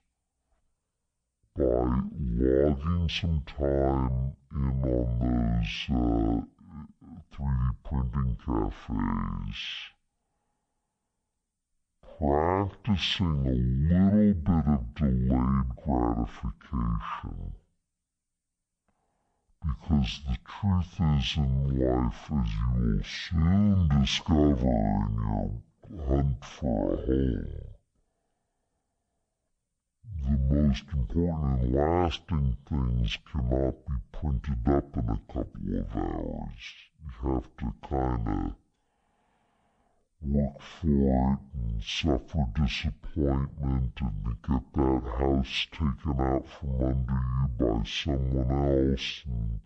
by logging some time in on those uh, 3D printing cafes practicing a little bit of delayed gratification because the truth is in life as you will soon discover in your hunt for a home the most important and lasting things cannot be printed up in a couple of hours you have to kind of work for it and suffer disappointment and to get that house taken out from under you by someone else and